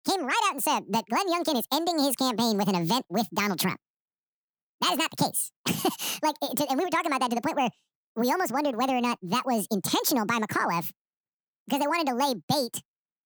Came right out and said that Glenn Youngkin is ending his campaign with an event with Donald Trump. That is not the case. like it, to, and we were talking about that to the point where we almost wondered whether or not that was intentional by McAuliffe because they wanted to lay bait